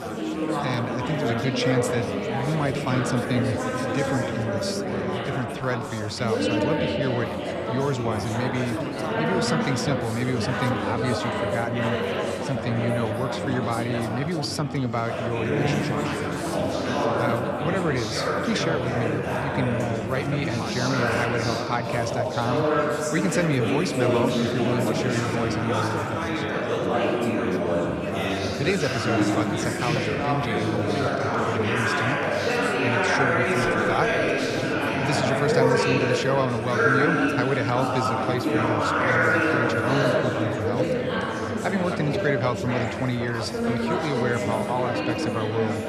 And I think there's a good chance that you might find something different in this, a different thread for yourself. So I'd love to hear what yours was. And maybe maybe it was something simple. Maybe it was something obvious you'd forgotten, something you know works for your body. Maybe it was something about your relationship with food. Uh, whatever it is, please share it with me. You can uh, write me at jeremy at highwaytohealthpodcast.com, or you can send me a voice memo if you're willing to share your voice on the air with others. Today's episode is about the psychology of binge eating with Dr. Glenn Livingston, and it's sure to be food for thought. If this is your first time listening to the show, I want to welcome you. Highway to Health is a place for you to explore and create your own blueprint for health. Having worked in integrative health for more than 20 years, I'm acutely aware of how all aspects of our world